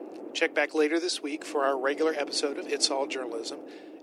Check back later this week for our regular episode of It's All Journalism,